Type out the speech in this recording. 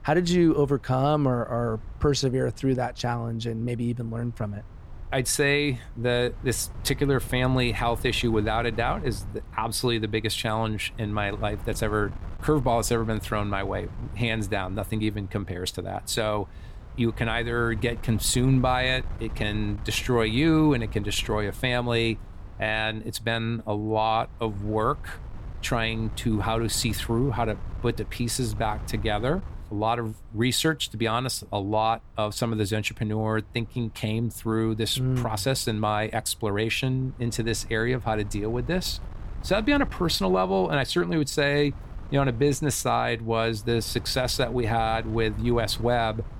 how did you overcome or or persevere through that challenge and maybe even learn from it? I'd say that this particular family health issue without a doubt is the, absolutely the biggest challenge in my life that's ever curveball has ever been thrown my way, hands down. Nothing even compares to that. So you can either get consumed by it, it can destroy you and it can destroy a family. And it's been a lot of work trying to how to see through, how to put the pieces back together. A lot of research, to be honest, a lot of some of this entrepreneur thinking came through this mm. process and my exploration into this area of how to deal with this. So that'd be on a personal level, and I certainly would say, you know, on a business side was the success that we had with US. Web